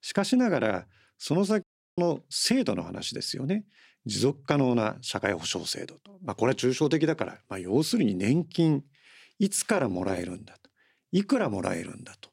しかしながら、その先の制度の話ですよね。持続可能な社会保障制度と。まあ、これは抽象的だから、まあ、要するに年金、いつからもらえるんだと。いくらもらえるんだと